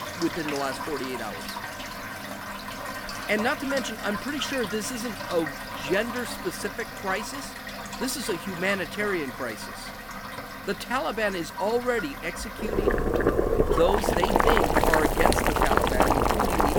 within the last 48 hours and not to mention i'm pretty sure this isn't a gender-specific crisis, this is a humanitarian crisis. The Taliban is already executing those they think are against the Taliban, including the